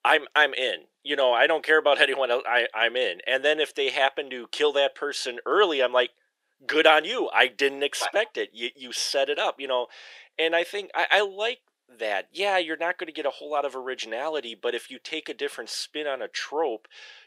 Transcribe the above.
I'm, I'm in you know i don't care about anyone else I, i'm in and then if they happen to kill that person early i'm like good on you i didn't expect it you, you set it up you know and i think i, I like that yeah you're not going to get a whole lot of originality but if you take a different spin on a trope